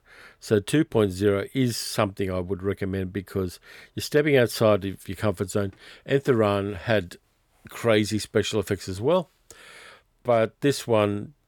So, 2.0 is something I would recommend because you're stepping outside of your comfort zone. Entheron had crazy special effects as well, but this one